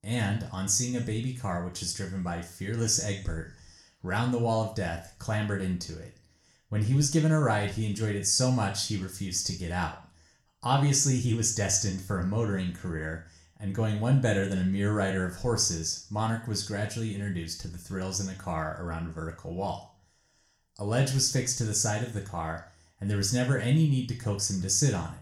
and on seeing a baby car which is driven by fearless Egbert, round the Wall of Death, clambered into it. When he was given a ride, he enjoyed it so much he refused to get out. Obviously, he was destined for a motoring career, and going one better than a mere rider of horses, Monarch was gradually introduced to the thrills in a car around a vertical wall. A ledge was fixed to the side of the car, and there was never any need to coax him to sit on